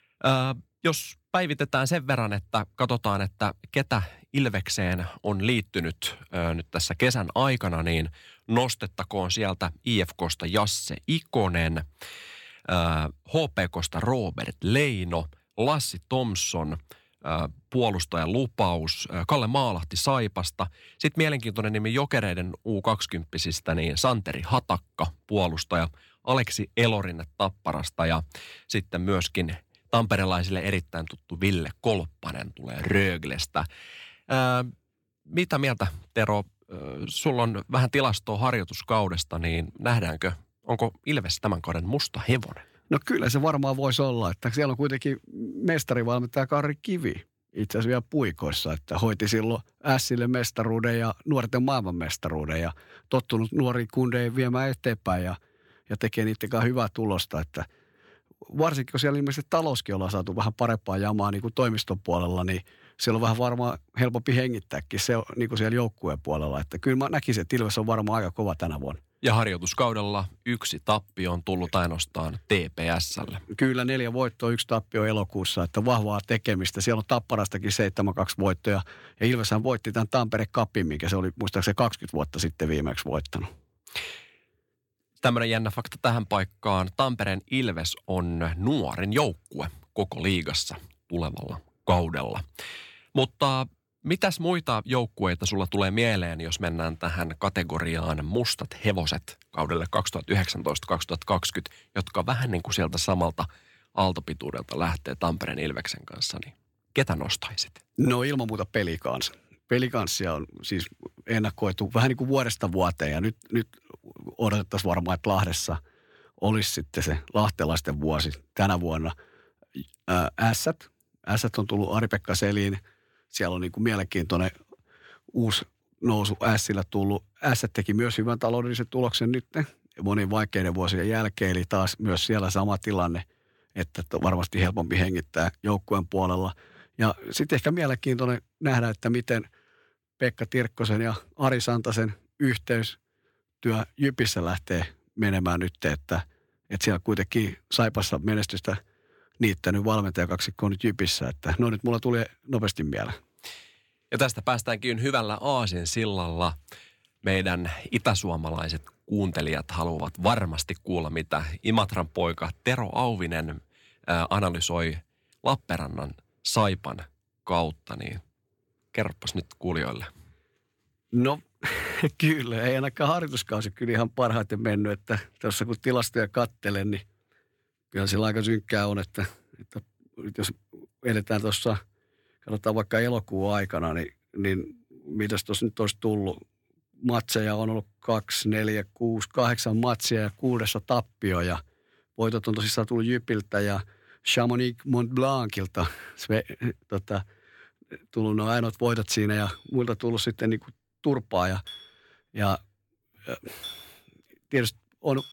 Äh, jos... Päivitetään sen verran, että katsotaan, että ketä Ilvekseen on liittynyt äh, nyt tässä kesän aikana, niin nostettakoon sieltä IFKsta Jasse Ikonen, äh, HPKsta Robert Leino, Lassi Thompson, äh, puolustajan lupaus, äh, Kalle Maalahti Saipasta, sitten mielenkiintoinen nimi Jokereiden u 20 niin Santeri Hatakka, puolustaja, Aleksi Elorinne Tapparasta ja sitten myöskin Tamperelaisille erittäin tuttu Ville Kolppanen tulee Rööglestä. Öö, mitä mieltä, Tero? Sulla on vähän tilastoa harjoituskaudesta, niin nähdäänkö, onko Ilves tämän kauden musta hevonen? No kyllä se varmaan voisi olla, että siellä on kuitenkin mestarivalmentaja Kari Kivi itse asiassa vielä puikoissa, että hoiti silloin ässille mestaruuden ja nuorten maailman mestaruuden ja tottunut nuoriin ei viemään eteenpäin ja, ja tekee niitä hyvää tulosta, että varsinkin jos siellä ilmeisesti talouskin saatu vähän parempaa jamaa niin toimiston puolella, niin siellä on vähän varmaan helpompi hengittääkin se, niin siellä joukkueen puolella. Että kyllä mä näkisin, että Ilves on varmaan aika kova tänä vuonna. Ja harjoituskaudella yksi tappio on tullut ainoastaan TPSlle. Kyllä neljä voittoa, yksi tappio elokuussa, että vahvaa tekemistä. Siellä on Tapparastakin 7-2 voittoja. Ja Ilveshän voitti tämän Tampere Cupin, mikä se oli muistaakseni 20 vuotta sitten viimeksi voittanut. Tämmöinen jännä fakta tähän paikkaan, Tampereen Ilves on nuorin joukkue koko liigassa tulevalla kaudella. Mutta mitäs muita joukkueita sulla tulee mieleen, jos mennään tähän kategoriaan mustat hevoset kaudelle 2019-2020, jotka vähän niin kuin sieltä samalta aaltopituudelta lähtee Tampereen Ilveksen kanssa, niin ketä nostaisit? No ilman muuta pelikaansa pelikanssia on siis ennakoitu vähän niin kuin vuodesta vuoteen. Ja nyt, nyt odotettaisiin varmaan, että Lahdessa olisi sitten se lahtelaisten vuosi tänä vuonna. Ässät. Ässät on tullut ari Seliin. Siellä on niin kuin mielenkiintoinen uusi nousu Ässillä tullut. Ässät teki myös hyvän taloudellisen tuloksen nyt moni vaikeiden vuosien jälkeen. Eli taas myös siellä sama tilanne, että on varmasti helpompi hengittää joukkueen puolella. Ja sitten ehkä mielenkiintoinen nähdä, että miten Pekka Tirkkosen ja Ari Santasen yhteistyö Jypissä lähtee menemään nyt, että, että siellä kuitenkin Saipassa menestystä niittänyt valmentaja kaksi nyt Jypissä, että no nyt mulla tulee nopeasti mieleen. Ja tästä päästäänkin hyvällä aasin sillalla. Meidän itäsuomalaiset kuuntelijat haluavat varmasti kuulla, mitä Imatran poika Tero Auvinen äh, analysoi Lapperannan Saipan kautta. Niin kerroppas nyt kuulijoille. No kyllä, ei ainakaan harjoituskausi kyllä ihan parhaiten mennyt, että tuossa kun tilastoja kattelen, niin kyllä sillä aika synkkää on, että, että jos edetään tuossa, katsotaan vaikka elokuun aikana, niin, niin mitä tuossa nyt olisi tullut? Matseja on ollut kaksi, neljä, kuusi, kahdeksan matsia ja kuudessa tappioja. Voitot on tosissaan tullut Jypiltä ja Chamonix Mont Blancilta, tullut on ainoat voitat siinä ja muilta tullut sitten niinku turpaa. Ja, ja, ja, tietysti on